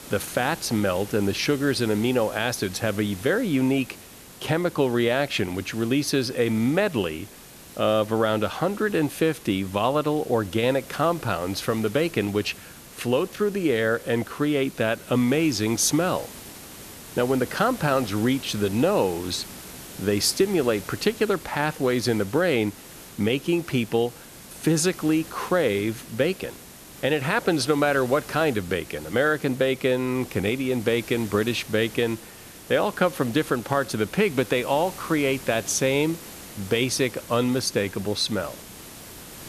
the fats melt and the sugars and amino acids have a very unique chemical reaction, which releases a medley of around 150 volatile organic compounds from the bacon, which float through the air and create that amazing smell. Now, when the compounds reach the nose, they stimulate particular pathways in the brain, making people physically crave bacon. And it happens no matter what kind of bacon American bacon, Canadian bacon, British bacon. They all come from different parts of the pig, but they all create that same basic, unmistakable smell.